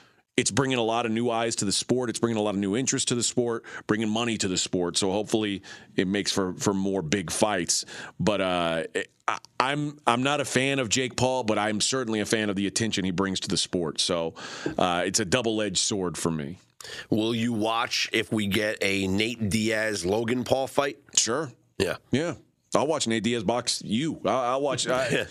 it's bringing a lot of new eyes to the sport. It's bringing a lot of new interest to the sport, bringing money to the sport. So hopefully, it makes for for more big fights. But. Uh, it, I'm I'm not a fan of Jake Paul, but I'm certainly a fan of the attention he brings to the sport. So uh, it's a double-edged sword for me. Will you watch if we get a Nate Diaz Logan Paul fight? Sure. Yeah. Yeah. I'll watch Nate Diaz box you. I'll, I'll watch. I,